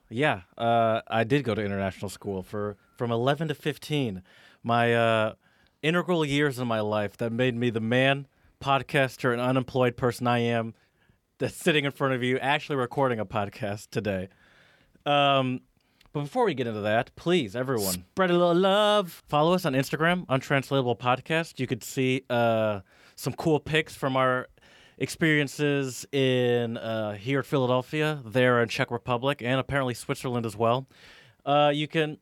yeah uh, i did go to international school for from 11 to 15 my uh, integral years in my life that made me the man podcaster and unemployed person i am that's sitting in front of you actually recording a podcast today um, but before we get into that, please, everyone, spread a little love. Follow us on Instagram, Untranslatable Podcast. You could see uh, some cool pics from our experiences in uh, here in Philadelphia, there in Czech Republic, and apparently Switzerland as well. Uh, you can.